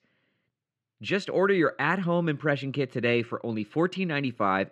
Just order your at home impression kit today for only